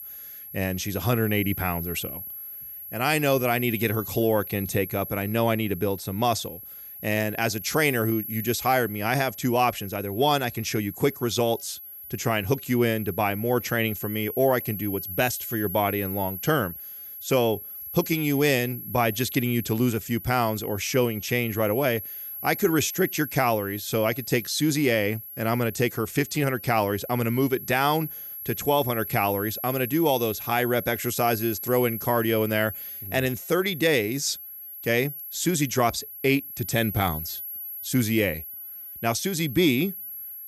and she's 180 pounds or so and I know that I need to get her caloric intake up, and I know I need to build some muscle. And as a trainer who you just hired me, I have two options. Either one, I can show you quick results to try and hook you in to buy more training from me, or I can do what's best for your body in long term. So, hooking you in by just getting you to lose a few pounds or showing change right away, I could restrict your calories. So, I could take Susie A, and I'm gonna take her 1,500 calories, I'm gonna move it down. To 1200 calories. I'm gonna do all those high rep exercises, throw in cardio in there. Mm-hmm. And in 30 days, okay, Susie drops eight to 10 pounds. Susie A. Now, Susie B